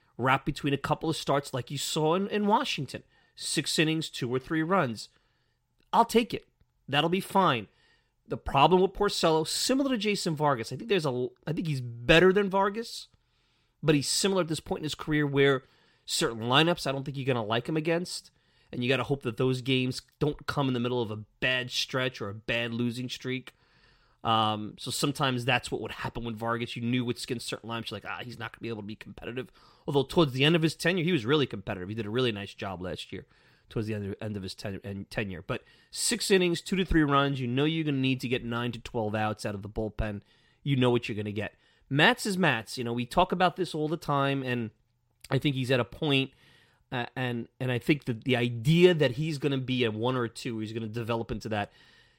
wrapped between a couple of starts, like you saw in, in Washington, six innings, two or three runs. I'll take it; that'll be fine. The problem with Porcello, similar to Jason Vargas, I think there's a. I think he's better than Vargas, but he's similar at this point in his career where certain lineups, I don't think you're going to like him against, and you got to hope that those games don't come in the middle of a bad stretch or a bad losing streak. Um, so sometimes that's what would happen with Vargas, you knew with skin, certain lines, you're like, ah, he's not gonna be able to be competitive. Although towards the end of his tenure, he was really competitive. He did a really nice job last year towards the end of, end of his tenure and tenure, but six innings, two to three runs, you know, you're going to need to get nine to 12 outs out of the bullpen. You know what you're going to get. Mats is Mats. you know, we talk about this all the time and I think he's at a point uh, and, and I think that the idea that he's going to be a one or a two, he's going to develop into that